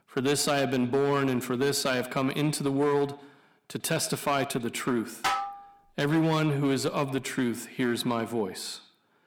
For this I have been born, and for this I have come into the world to testify to the truth. Everyone who is of the truth hears my voice.